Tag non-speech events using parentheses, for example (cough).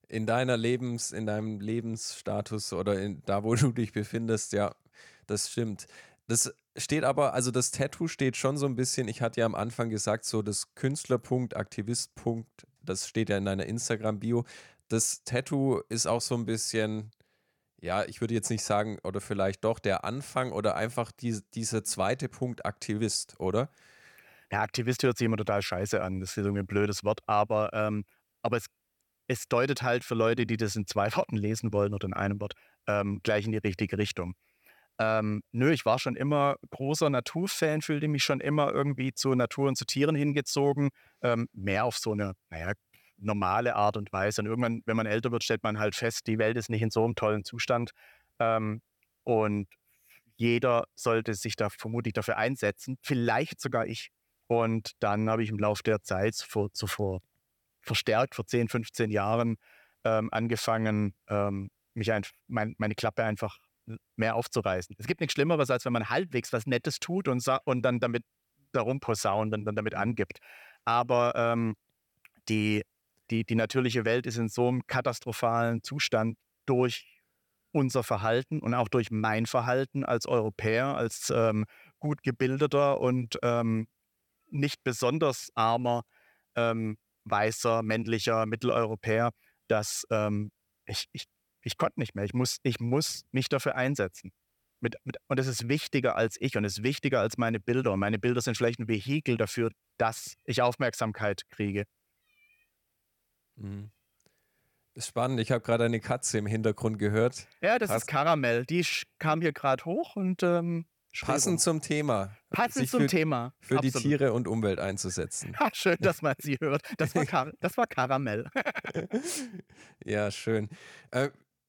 in, deiner Lebens-, in deinem Lebensstatus oder in, da, wo du dich befindest, ja, das stimmt. Das steht aber, also das Tattoo steht schon so ein bisschen, ich hatte ja am Anfang gesagt, so das Künstlerpunkt, Aktivistpunkt, das steht ja in deiner Instagram-Bio. Das Tattoo ist auch so ein bisschen... Ja, ich würde jetzt nicht sagen, oder vielleicht doch der Anfang oder einfach die, dieser zweite Punkt Aktivist, oder? Ja, Aktivist hört sich immer total scheiße an. Das ist irgendwie ein blödes Wort, aber, ähm, aber es, es deutet halt für Leute, die das in zwei Worten lesen wollen oder in einem Wort, ähm, gleich in die richtige Richtung. Ähm, nö, ich war schon immer großer Naturfan, fühlte mich schon immer irgendwie zu Natur und zu Tieren hingezogen. Ähm, mehr auf so eine, naja, Normale Art und Weise. Und irgendwann, wenn man älter wird, stellt man halt fest, die Welt ist nicht in so einem tollen Zustand. Ähm, und jeder sollte sich da vermutlich dafür einsetzen. Vielleicht sogar ich. Und dann habe ich im Laufe der Zeit, zuvor so so vor, verstärkt, vor 10, 15 Jahren ähm, angefangen, ähm, mich ein, mein, meine Klappe einfach mehr aufzureißen. Es gibt nichts Schlimmeres, als wenn man halbwegs was Nettes tut und, sa- und dann damit darum posaunt und dann damit angibt. Aber ähm, die die, die natürliche Welt ist in so einem katastrophalen Zustand durch unser Verhalten und auch durch mein Verhalten als Europäer, als ähm, gut gebildeter und ähm, nicht besonders armer, ähm, weißer, männlicher Mitteleuropäer, dass ähm, ich, ich, ich konnte nicht mehr. Ich muss, ich muss mich dafür einsetzen. Und es ist wichtiger als ich und es ist wichtiger als meine Bilder. Und meine Bilder sind vielleicht ein Vehikel dafür, dass ich Aufmerksamkeit kriege. Das ist spannend. Ich habe gerade eine Katze im Hintergrund gehört. Ja, das Passen. ist Karamell. Die sch- kam hier gerade hoch und ähm, passend zum Thema. Passend zum für, Thema für Absolut. die Tiere und Umwelt einzusetzen. Ja, schön, dass man sie hört. Das war, Kar- (laughs) das war Karamell. (laughs) ja, schön.